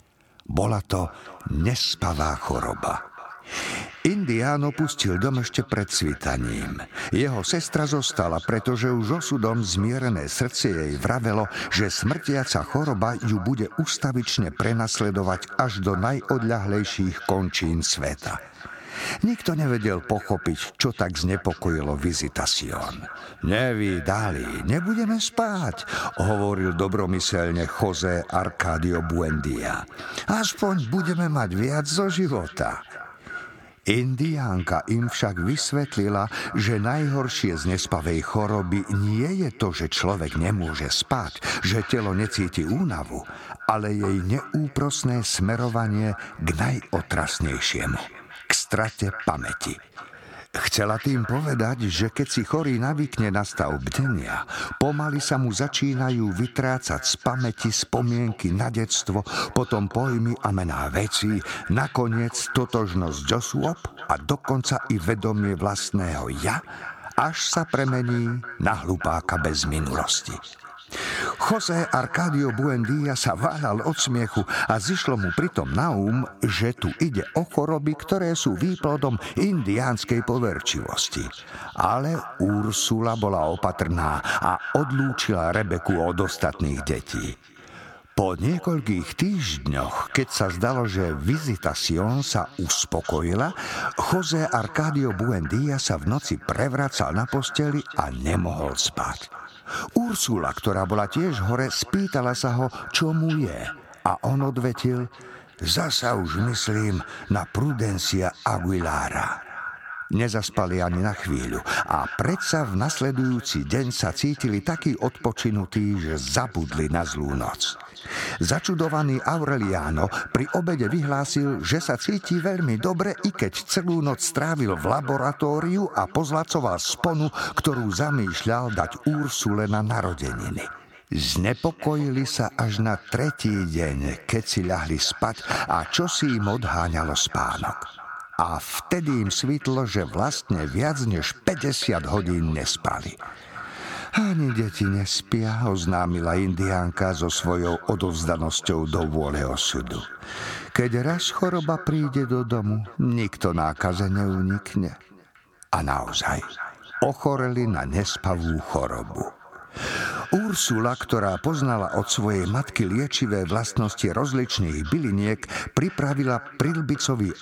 Bola to nespavá choroba. Indián opustil dom ešte pred svitaním. Jeho sestra zostala, pretože už osudom zmierené srdce jej vravelo, že smrtiaca choroba ju bude ustavične prenasledovať až do najodľahlejších končín sveta. Nikto nevedel pochopiť, čo tak znepokojilo vizitacion. Nevidali, nebudeme spať, hovoril dobromyselne Jose Arcadio Buendia. Aspoň budeme mať viac zo života. Indiánka im však vysvetlila, že najhoršie z nespavej choroby nie je to, že človek nemôže spať, že telo necíti únavu, ale jej neúprosné smerovanie k najotrasnejšiemu k strate pamäti. Chcela tým povedať, že keď si chorý navykne na stav bdenia, pomaly sa mu začínajú vytrácať z pamäti spomienky na detstvo, potom pojmy a mená veci, nakoniec totožnosť dosôb a dokonca i vedomie vlastného ja, až sa premení na hlupáka bez minulosti. Jose Arcadio Buendia sa váľal od smiechu a zišlo mu pritom na úm, um, že tu ide o choroby, ktoré sú výplodom indiánskej poverčivosti. Ale Ursula bola opatrná a odlúčila Rebeku od ostatných detí. Po niekoľkých týždňoch, keď sa zdalo, že vizitacion sa uspokojila, Jose Arcadio Buendia sa v noci prevracal na posteli a nemohol spať. Ursula ktorá bola tiež hore spýtala sa ho čo mu je a on odvetil zasa už myslím na prudencia aguilara nezaspali ani na chvíľu a predsa v nasledujúci deň sa cítili taký odpočinutí že zabudli na zlú noc Začudovaný Aureliano pri obede vyhlásil, že sa cíti veľmi dobre, i keď celú noc strávil v laboratóriu a pozlacoval sponu, ktorú zamýšľal dať Úrsule na narodeniny. Znepokojili sa až na tretí deň, keď si ľahli spať a čo si im odháňalo spánok. A vtedy im svitlo, že vlastne viac než 50 hodín nespali. Ani deti nespia, oznámila indiánka so svojou odovzdanosťou do vôle osudu. Keď raz choroba príde do domu, nikto nákaze neunikne. A naozaj, ochoreli na nespavú chorobu. Úrsula, ktorá poznala od svojej matky liečivé vlastnosti rozličných byliniek, pripravila prilbicový